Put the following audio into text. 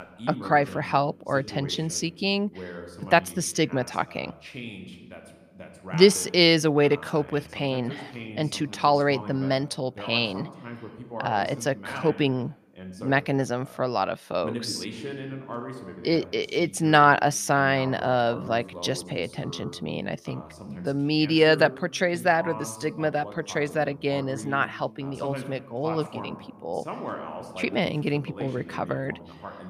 a cry for help or attention seeking but that's the stigma talking this is a way to cope with pain and to tolerate the mental pain uh, it's a coping mechanism for a lot of folks it, it, it's not a sign of like just pay attention to me. And I think the media that portrays that or the stigma that portrays that again is not helping the ultimate goal of getting people treatment and getting people recovered.